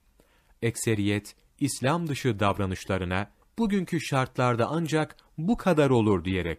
ekseriyet, İslam dışı davranışlarına bugünkü şartlarda ancak bu kadar olur diyerek